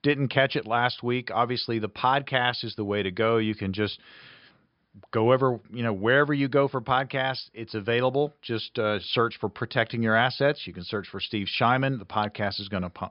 didn't catch it last week, obviously the podcast is the way to go. You can just go over you know wherever you go for podcasts it's available just uh, search for protecting your assets you can search for steve shiman the podcast is going to